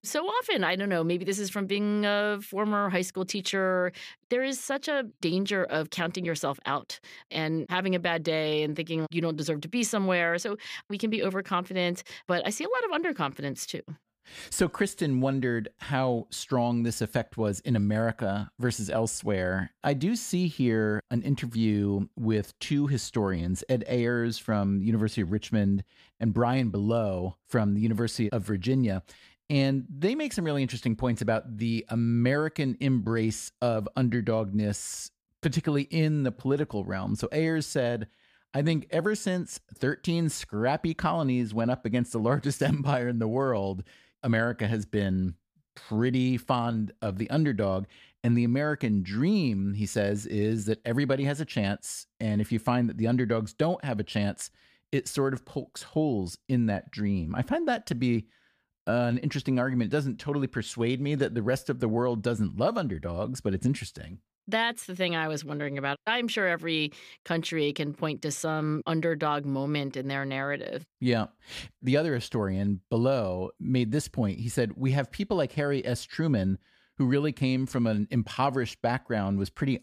so often i don't know maybe this is from being a former high school teacher there is such a danger of counting yourself out and having a bad day and thinking you don't deserve to be somewhere so we can be overconfident but i see a lot of underconfidence too so, Kristen wondered how strong this effect was in America versus elsewhere. I do see here an interview with two historians, Ed Ayers from the University of Richmond and Brian Below from the University of Virginia. And they make some really interesting points about the American embrace of underdogness, particularly in the political realm. So, Ayers said, I think ever since 13 scrappy colonies went up against the largest empire in the world, America has been pretty fond of the underdog. And the American dream, he says, is that everybody has a chance. And if you find that the underdogs don't have a chance, it sort of pokes holes in that dream. I find that to be uh, an interesting argument. It doesn't totally persuade me that the rest of the world doesn't love underdogs, but it's interesting. That's the thing I was wondering about. I'm sure every country can point to some underdog moment in their narrative. Yeah. The other historian below made this point. He said, We have people like Harry S. Truman, who really came from an impoverished background, was pretty